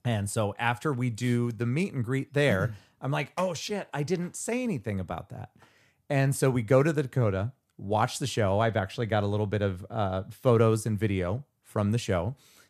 and so after we do the meet and greet there mm-hmm. I'm like, oh shit! I didn't say anything about that, and so we go to the Dakota, watch the show. I've actually got a little bit of uh, photos and video from the show,